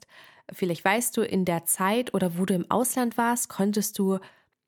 vielleicht weißt du in der Zeit oder wo du im Ausland warst, konntest du